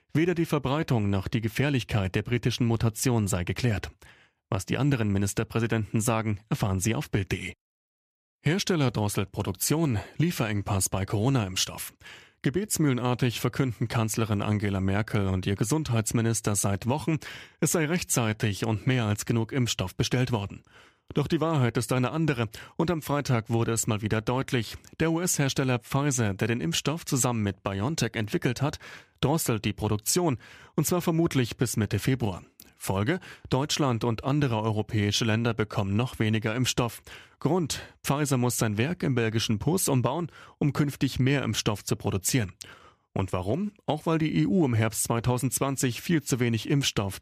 weder die Verbreitung noch die Gefährlichkeit der britischen Mutation sei geklärt. Was die anderen Ministerpräsidenten sagen, erfahren Sie auf bild.de. Hersteller drosselt Produktion, Lieferengpass bei Corona-Impfstoff. Gebetsmühlenartig verkünden Kanzlerin Angela Merkel und ihr Gesundheitsminister seit Wochen, es sei rechtzeitig und mehr als genug Impfstoff bestellt worden. Doch die Wahrheit ist eine andere, und am Freitag wurde es mal wieder deutlich, der US-Hersteller Pfizer, der den Impfstoff zusammen mit BioNTech entwickelt hat, drosselt die Produktion, und zwar vermutlich bis Mitte Februar. Folge: Deutschland und andere europäische Länder bekommen noch weniger Impfstoff. Grund: Pfizer muss sein Werk im belgischen Puss umbauen, um künftig mehr Impfstoff zu produzieren. Und warum? Auch weil die EU im Herbst 2020 viel zu wenig Impfstoff